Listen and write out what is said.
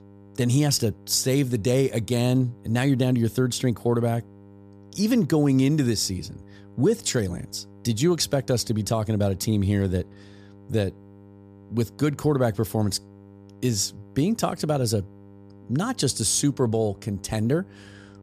then he has to save the day again. And now you're down to your third string quarterback. Even going into this season with Trey Lance, did you expect us to be talking about a team here that, that, with good quarterback performance, is being talked about as a not just a Super Bowl contender,